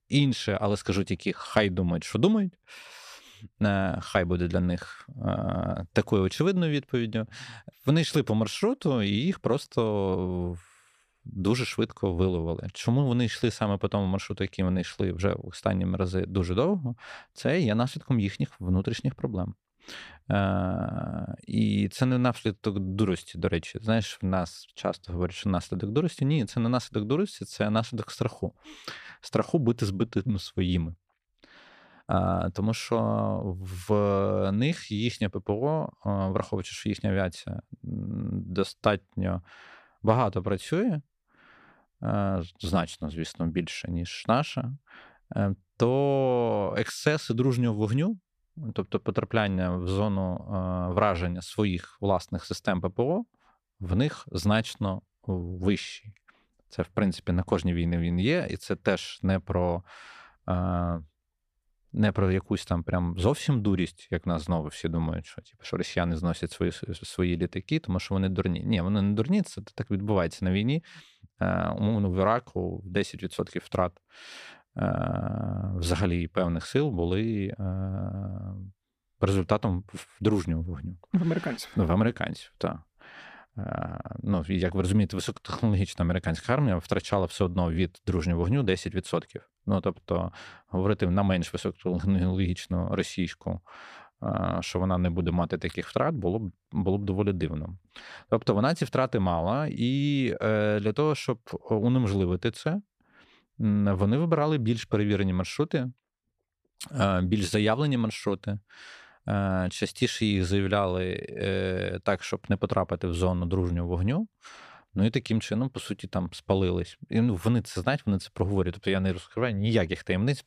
інше, але скажуть які: хай думають, що думають. Хай буде для них такою очевидною відповіддю. Вони йшли по маршруту і їх просто Дуже швидко виловили. Чому вони йшли саме по тому маршруту, який вони йшли вже в останні рази, дуже довго. Це є наслідком їхніх внутрішніх проблем. І це не наслідок дурості, до речі, знаєш, в нас часто говорять, що наслідок дурості. Ні, це не наслідок дурості, це наслідок страху. Страху бути збитими своїми. Тому що в них їхня ППО, враховуючи, що їхня авіація достатньо багато працює. Значно, звісно, більше, ніж наша, То ексцеси дружнього вогню, тобто потрапляння в зону враження своїх власних систем ППО, в них значно вищі. Це, в принципі, на кожній війні він є, і це теж не про. Не про якусь там прям зовсім дурість, як нас знову всі думають, що, типу, що росіяни зносять свої свої літаки, тому що вони дурні. Ні, вони не дурні, це так відбувається на війні. Е, умовно в Іраку 10% втрат е, взагалі певних сил були е, результатом дружнього вогню. В американців. В американців, так ну, Як ви розумієте, високотехнологічна американська армія втрачала все одно від дружнього вогню 10%. Ну тобто, говорити на менш високотехнологічну російську, що вона не буде мати таких втрат, було б було б доволі дивно. Тобто, вона ці втрати мала, і для того, щоб унеможливити це, вони вибирали більш перевірені маршрути, більш заявлені маршрути. Частіше їх заявляли так, щоб не потрапити в зону дружнього вогню. Ну і таким чином, по суті, там спалились. І, ну, вони це знають, вони це проговорюють. Тобто я не розкриваю ніяких таємниць,